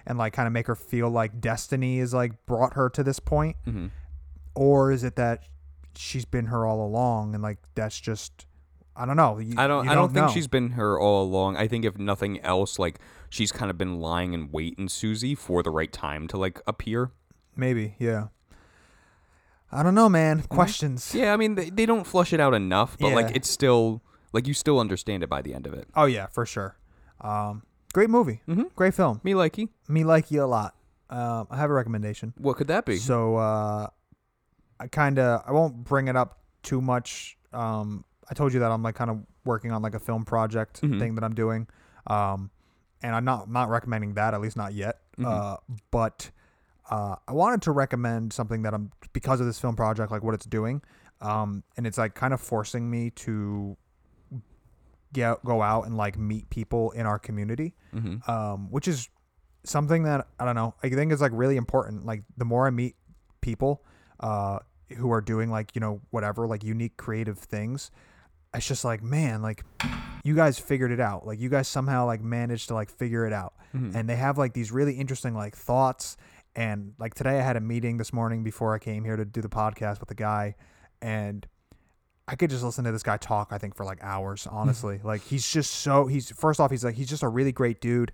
and like kind of make her feel like destiny is like brought her to this point mm-hmm. or is it that she's been her all along and like that's just I don't know you, I don't, you don't I don't know. think she's been her all along. I think if nothing else like, She's kind of been lying in wait and Susie for the right time to like appear, maybe yeah, I don't know, man, questions, mm-hmm. yeah, I mean they, they don't flush it out enough, but yeah. like it's still like you still understand it by the end of it, oh yeah, for sure, um, great movie, mm-hmm. great film, me like you. me like you a lot, um, uh, I have a recommendation, what could that be, so uh I kinda I won't bring it up too much, um, I told you that I'm like kind of working on like a film project mm-hmm. thing that I'm doing um and I'm not not recommending that, at least not yet. Mm-hmm. Uh, but uh, I wanted to recommend something that I'm, because of this film project, like what it's doing. Um, and it's like kind of forcing me to get, go out and like meet people in our community, mm-hmm. um, which is something that I don't know. I think it's like really important. Like the more I meet people uh, who are doing like, you know, whatever, like unique creative things, it's just like, man, like. You guys figured it out. Like, you guys somehow like managed to like figure it out. Mm-hmm. And they have like these really interesting like thoughts. And like today, I had a meeting this morning before I came here to do the podcast with the guy, and I could just listen to this guy talk. I think for like hours. Honestly, like he's just so he's first off, he's like he's just a really great dude,